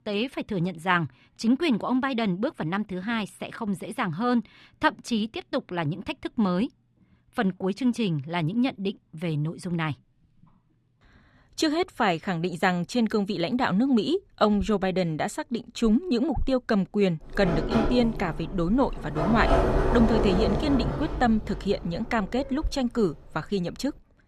tế phải thừa nhận rằng chính quyền của ông Biden bước vào năm thứ hai sẽ không dễ dàng hơn, thậm chí tiếp tục là những thách thức mới. Phần cuối chương trình là những nhận định về nội dung này. Trước hết phải khẳng định rằng trên cương vị lãnh đạo nước Mỹ, ông Joe Biden đã xác định chúng những mục tiêu cầm quyền cần được ưu tiên cả về đối nội và đối ngoại, đồng thời thể hiện kiên định quyết tâm thực hiện những cam kết lúc tranh cử và khi nhậm chức